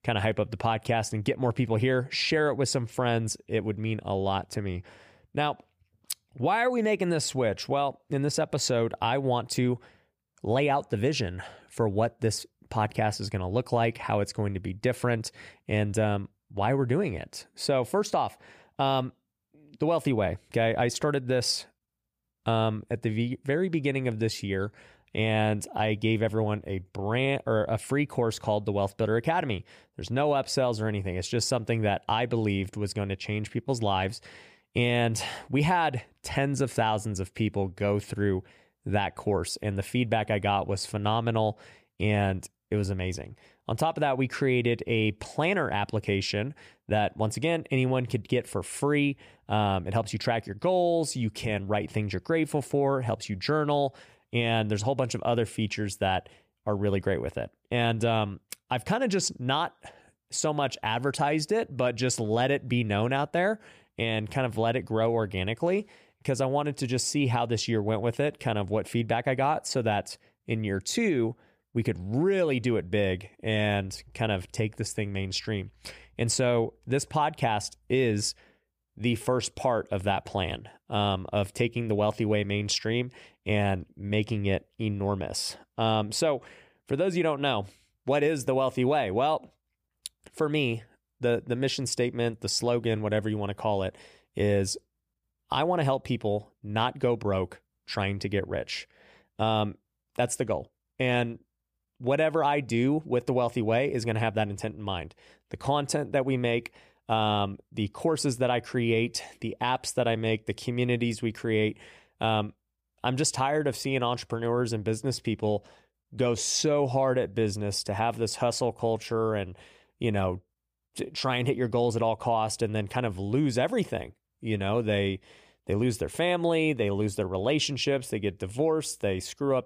kind of hype up the podcast and get more people here. Share it with some friends, it would mean a lot to me. Now, why are we making this switch? Well, in this episode, I want to lay out the vision for what this podcast is going to look like, how it's going to be different, and um, why we're doing it. So, first off, um, the wealthy way. Okay, I started this um at the very beginning of this year and I gave everyone a brand or a free course called the Wealth Builder Academy. There's no upsells or anything. It's just something that I believed was going to change people's lives and we had tens of thousands of people go through that course and the feedback I got was phenomenal and it was amazing. On top of that, we created a planner application that, once again, anyone could get for free. Um, it helps you track your goals. You can write things you're grateful for. Helps you journal, and there's a whole bunch of other features that are really great with it. And um, I've kind of just not so much advertised it, but just let it be known out there and kind of let it grow organically because I wanted to just see how this year went with it, kind of what feedback I got, so that in year two. We could really do it big and kind of take this thing mainstream, and so this podcast is the first part of that plan um, of taking the wealthy way mainstream and making it enormous. Um, so, for those of you who don't know, what is the wealthy way? Well, for me, the the mission statement, the slogan, whatever you want to call it, is I want to help people not go broke trying to get rich. Um, that's the goal, and whatever i do with the wealthy way is going to have that intent in mind the content that we make um, the courses that i create the apps that i make the communities we create um, i'm just tired of seeing entrepreneurs and business people go so hard at business to have this hustle culture and you know try and hit your goals at all costs and then kind of lose everything you know they they lose their family they lose their relationships they get divorced they screw